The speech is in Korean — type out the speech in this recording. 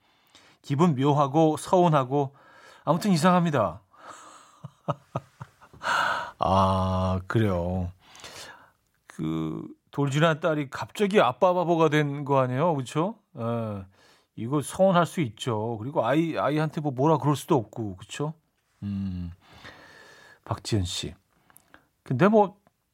기분 묘하고 서운하고 아무튼 이상합니다 아 그래요. 그 돌진한 딸이 갑자기 아빠 바보가 된거 아니에요, 그렇죠? 에, 이거 손운할수 있죠. 그리고 아이 아이한테 뭐 뭐라 그럴 수도 없고, 그렇죠? 음 박지현 씨. 근데